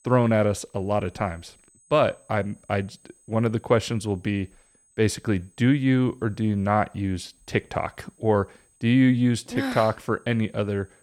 thrown at us a lot of times but i'm i one of the questions will be basically do you or do you not use tiktok or do you use tiktok for any other